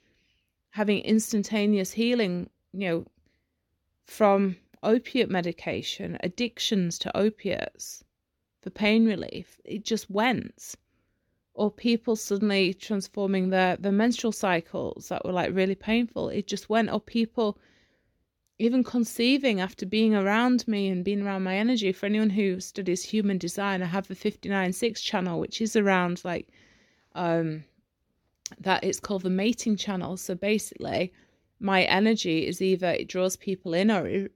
having instantaneous healing you know from opiate medication, addictions to opiates for pain relief, it just went. Or people suddenly transforming their, their menstrual cycles that were like really painful. It just went. Or people even conceiving after being around me and being around my energy. For anyone who studies human design, I have the 596 channel, which is around like um that it's called the mating channel. So basically my energy is either it draws people in or it